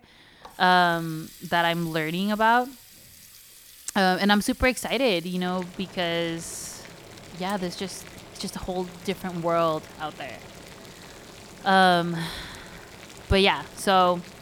um that I'm learning about um uh, and I'm super excited you know because yeah there's just it's just a whole different world out there um but yeah so